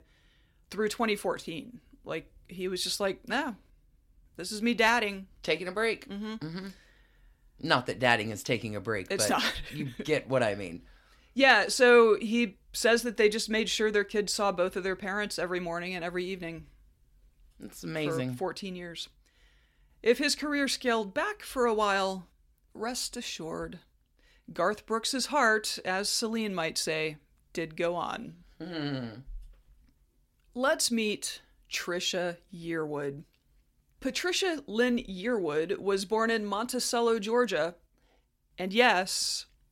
through 2014, like he was just like, nah, this is me dadding, taking a break. Mm-hmm. mm-hmm. Not that dadding is taking a break, it's but not. you get what I mean. Yeah, so he says that they just made sure their kids saw both of their parents every morning and every evening. It's amazing. For 14 years. If his career scaled back for a while, rest assured, Garth Brooks' heart, as Celine might say, did go on. Hmm. Let's meet Trisha Yearwood. Patricia Lynn Yearwood was born in Monticello, Georgia. And yes,